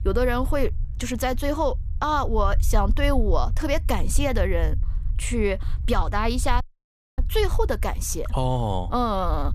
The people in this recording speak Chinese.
有的人会就是在最后啊，我想对我特别感谢的人。去表达一下最后的感谢哦，